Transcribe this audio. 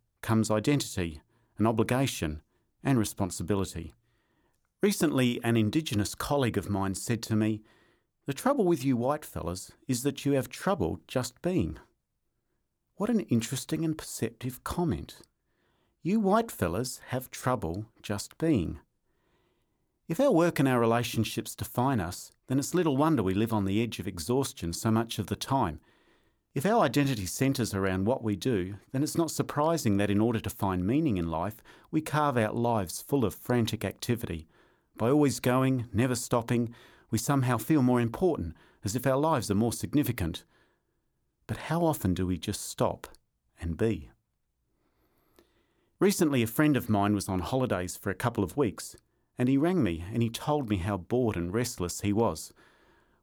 comes identity an obligation and responsibility recently an indigenous colleague of mine said to me the trouble with you white fellas is that you have trouble just being what an interesting and perceptive comment you white fellas have trouble just being if our work and our relationships define us, then it's little wonder we live on the edge of exhaustion so much of the time. If our identity centres around what we do, then it's not surprising that in order to find meaning in life, we carve out lives full of frantic activity. By always going, never stopping, we somehow feel more important, as if our lives are more significant. But how often do we just stop and be? Recently, a friend of mine was on holidays for a couple of weeks. And he rang me and he told me how bored and restless he was